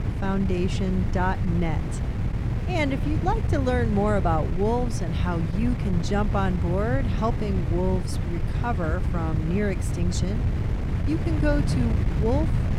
And if you'd like to learn more about wolves and how you can jump on board helping wolves recover from near extinction, you can go to